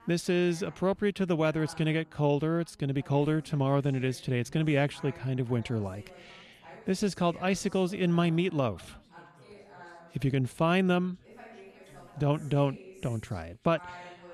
This is appropriate to the weather. It's going to get colder. It's going to be colder tomorrow than it is today. It's going to be actually kind of winter like. This is called Icicles in My Meatloaf. If you can find them, don't, don't, don't try it. But